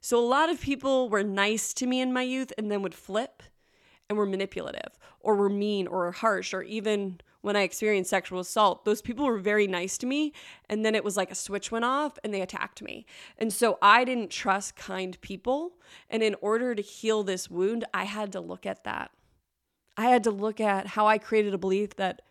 So, a lot of people were nice to me in my youth and then would flip. And were manipulative or were mean or harsh or even when i experienced sexual assault those people were very nice to me and then it was like a switch went off and they attacked me and so i didn't trust kind people and in order to heal this wound i had to look at that i had to look at how i created a belief that